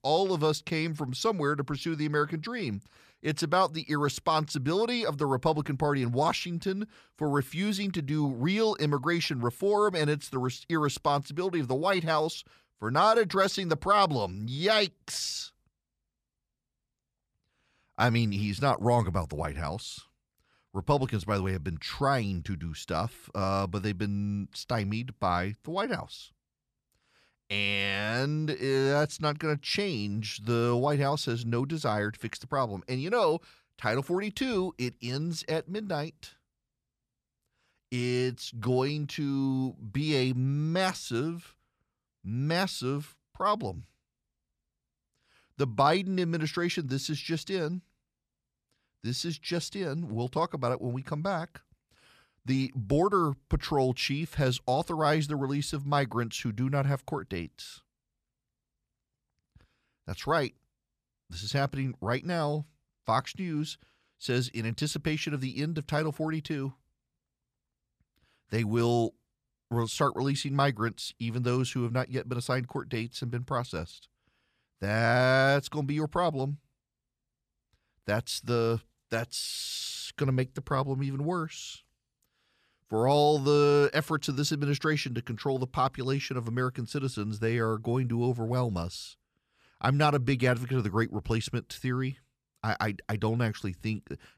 All of us came from somewhere to pursue the American dream. It's about the irresponsibility of the Republican Party in Washington for refusing to do real immigration reform and it's the irresponsibility of the White House for not addressing the problem." Yikes. I mean, he's not wrong about the White House. Republicans, by the way, have been trying to do stuff, uh, but they've been stymied by the White House. And that's not going to change. The White House has no desire to fix the problem. And you know, Title 42, it ends at midnight. It's going to be a massive, massive problem. The Biden administration, this is just in. This is just in. We'll talk about it when we come back. The Border Patrol chief has authorized the release of migrants who do not have court dates. That's right. This is happening right now. Fox News says, in anticipation of the end of Title 42, they will start releasing migrants, even those who have not yet been assigned court dates and been processed. That's going to be your problem. That's the that's going to make the problem even worse. For all the efforts of this administration to control the population of American citizens, they are going to overwhelm us. I'm not a big advocate of the Great Replacement theory. I I, I don't actually think